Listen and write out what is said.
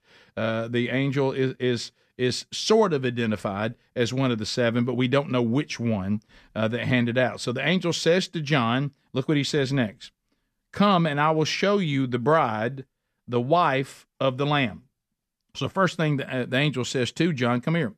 the angel is is is sort of identified as one of the seven, but we don't know which one uh, that handed out. So the angel says to John, "Look what he says next. Come and I will show you the bride, the wife of the Lamb." So first thing the, uh, the angel says to John, "Come here,